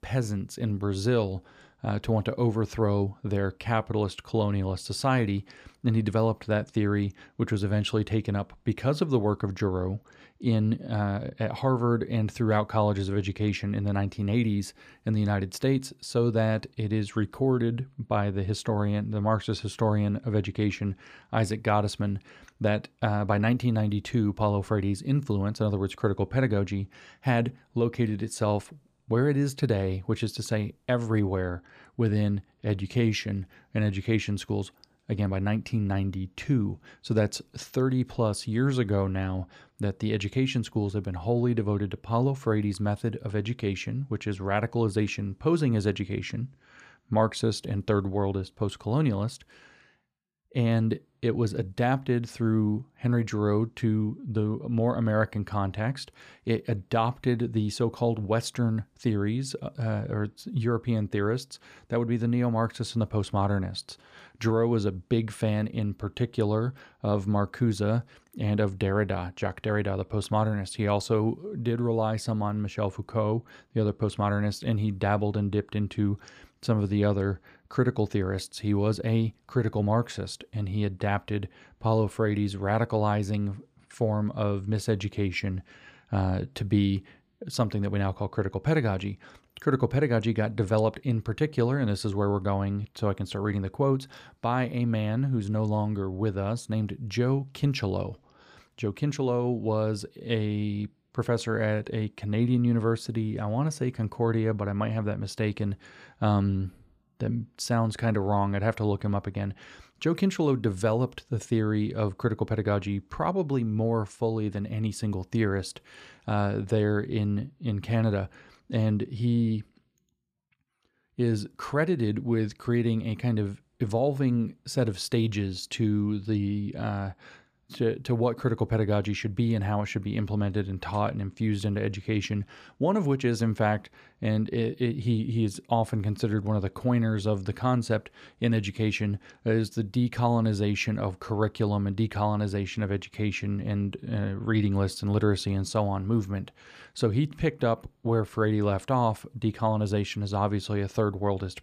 peasants in Brazil. Uh, to want to overthrow their capitalist colonialist society. And he developed that theory, which was eventually taken up because of the work of Giroux in, uh at Harvard and throughout colleges of education in the 1980s in the United States, so that it is recorded by the historian, the Marxist historian of education, Isaac Gottesman, that uh, by 1992, Paulo Freire's influence, in other words, critical pedagogy, had located itself where it is today which is to say everywhere within education and education schools again by 1992 so that's 30 plus years ago now that the education schools have been wholly devoted to Paulo Freire's method of education which is radicalization posing as education marxist and third worldist post-colonialist and it was adapted through Henry Giraud to the more American context. It adopted the so called Western theories uh, or European theorists, that would be the neo Marxists and the postmodernists. Giraud was a big fan in particular of Marcuse. And of Derrida, Jacques Derrida, the postmodernist. He also did rely some on Michel Foucault, the other postmodernist, and he dabbled and dipped into some of the other critical theorists. He was a critical Marxist, and he adapted Paulo Freire's radicalizing form of miseducation uh, to be something that we now call critical pedagogy. Critical pedagogy got developed in particular, and this is where we're going, so I can start reading the quotes, by a man who's no longer with us named Joe Kinchelo. Joe Kinchello was a professor at a Canadian university. I want to say Concordia, but I might have that mistaken. Um, that sounds kind of wrong. I'd have to look him up again. Joe Kinchello developed the theory of critical pedagogy probably more fully than any single theorist uh, there in in Canada, and he is credited with creating a kind of evolving set of stages to the. Uh, to, to what critical pedagogy should be and how it should be implemented and taught and infused into education, one of which is, in fact, and it, it, he, he is often considered one of the coiners of the concept in education, is the decolonization of curriculum and decolonization of education and uh, reading lists and literacy and so on movement. So he picked up where Frady left off. Decolonization is obviously a third worldist